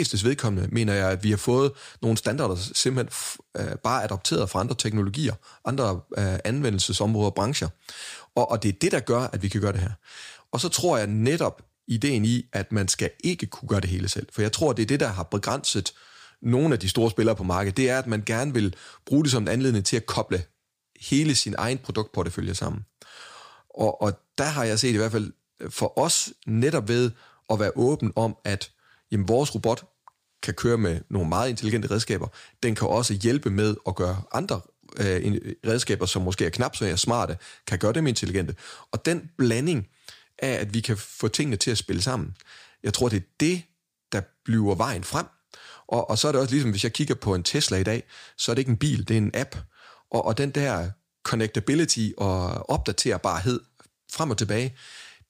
vedkommende mener jeg, at vi har fået nogle standarder simpelthen f- øh, bare adopteret fra andre teknologier, andre øh, anvendelsesområder brancher. og brancher. Og det er det, der gør, at vi kan gøre det her. Og så tror jeg netop ideen i, at man skal ikke kunne gøre det hele selv. For jeg tror, at det er det, der har begrænset nogle af de store spillere på markedet. Det er, at man gerne vil bruge det som en anledning til at koble hele sin egen produktportefølje sammen. Og, og der har jeg set i hvert fald for os netop ved at være åben om, at jamen, vores robot kan køre med nogle meget intelligente redskaber. Den kan også hjælpe med at gøre andre øh, redskaber, som måske er knap, så meget smarte, kan gøre dem intelligente. Og den blanding er, at vi kan få tingene til at spille sammen. Jeg tror, det er det, der bliver vejen frem. Og, og så er det også ligesom, hvis jeg kigger på en Tesla i dag, så er det ikke en bil, det er en app. Og, og den der connectability og opdaterbarhed, frem og tilbage,